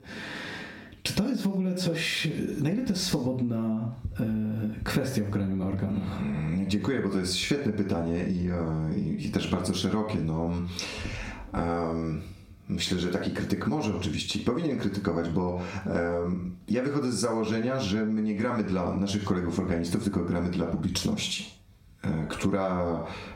czy to jest w ogóle coś, na ile to jest swobodna kwestia w graniu na organach? Dziękuję, bo to jest świetne pytanie i, i, i też bardzo szerokie. No. Myślę, że taki krytyk może oczywiście i powinien krytykować, bo ja wychodzę z założenia, że my nie gramy dla naszych kolegów organistów, tylko gramy dla publiczności, która